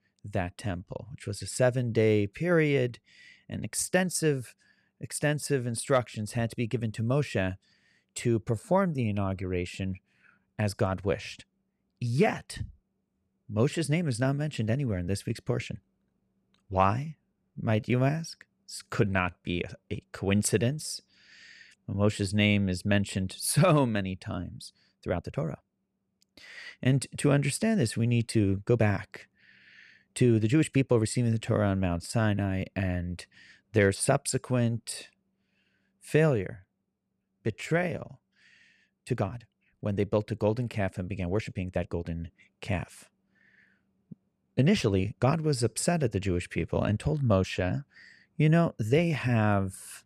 that temple, which was a seven-day period and extensive, extensive instructions had to be given to Moshe. To perform the inauguration as God wished. Yet, Moshe's name is not mentioned anywhere in this week's portion. Why, might you ask? This could not be a, a coincidence. Moshe's name is mentioned so many times throughout the Torah. And to understand this, we need to go back to the Jewish people receiving the Torah on Mount Sinai and their subsequent failure. Betrayal to God when they built a golden calf and began worshiping that golden calf. Initially, God was upset at the Jewish people and told Moshe, You know, they have